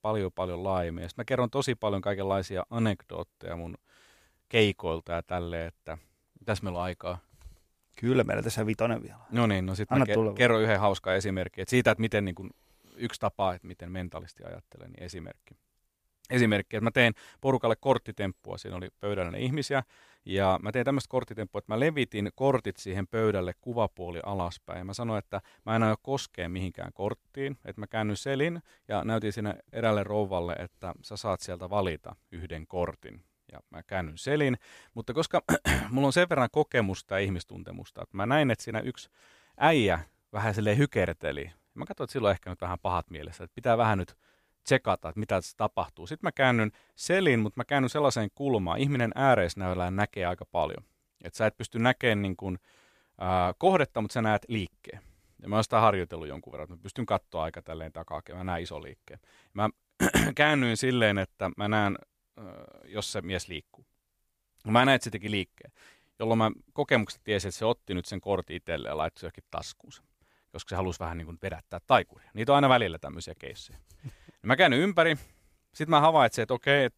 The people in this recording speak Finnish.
paljon paljon laajemmin. mä kerron tosi paljon kaikenlaisia anekdootteja mun keikoilta ja tälleen, että mitäs meillä on aikaa. Kyllä, meillä on tässä on vielä. No niin, no sitten mä ke- kerron yhden hauskan esimerkin, että siitä, että miten niin kun, yksi tapa, että miten mentalisti ajattelen, niin esimerkki. Esimerkki, että mä tein porukalle korttitemppua, siinä oli pöydällä ne ihmisiä, ja mä tein tämmöistä korttitemppua, että mä levitin kortit siihen pöydälle kuvapuoli alaspäin, ja mä sanoin, että mä en aio koskea mihinkään korttiin, että mä käänny selin, ja näytin siinä erälle rouvalle, että sä saat sieltä valita yhden kortin ja mä käännyn selin. Mutta koska mulla on sen verran kokemusta ja ihmistuntemusta, että mä näin, että siinä yksi äijä vähän silleen hykerteli. Mä katsoin, että silloin ehkä nyt vähän pahat mielessä, että pitää vähän nyt tsekata, että mitä tässä tapahtuu. Sitten mä käännyn selin, mutta mä käännyn sellaiseen kulmaan. Ihminen ääreisnäylä näkee aika paljon. Että sä et pysty näkemään niin kuin, äh, kohdetta, mutta sä näet liikkeen. Ja mä oon sitä harjoitellut jonkun verran, että mä pystyn katsoa aika tälleen takaa, mä näen iso liikkeen. Mä käännyin silleen, että mä näen jos se mies liikkuu. No mä näin, että se teki liikkeen, jolloin mä kokemukset tiesin, että se otti nyt sen kortin itselle ja laittoi johonkin taskuunsa, koska se halusi vähän niin kuin vedättää taikuria. Niitä on aina välillä tämmöisiä keissejä. No mä käyn ympäri, sitten mä havaitsin, että okei, okay,